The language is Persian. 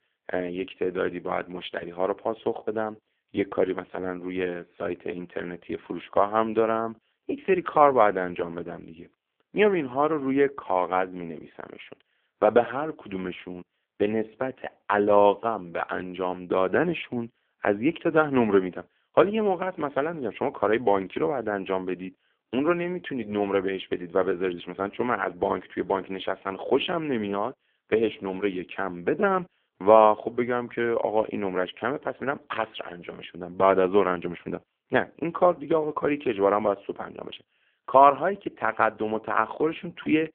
یک تعدادی باید مشتری ها رو پاسخ بدم یک کاری مثلا روی سایت اینترنتی فروشگاه هم دارم یک سری کار باید انجام بدم دیگه میام ها رو روی کاغذ می نویسمشون و به هر کدومشون به نسبت علاقم به انجام دادنشون از یک تا ده نمره میدم حالا یه موقع هست مثلا میگم شما کارهای بانکی رو باید انجام بدید اون رو نمیتونید نمره بهش بدید و بذاریدش مثلا چون من از بانک توی بانک نشستن خوشم نمیاد بهش نمره یه کم بدم و خب بگم که آقا این نمرش کمه پس میرم عصر انجامش میدم بعد از ظهر انجامش میدم نه این کار دیگه آقا کاری که اجبارم باید سوپ انجام بشه کارهایی که تقدم و تاخرشون توی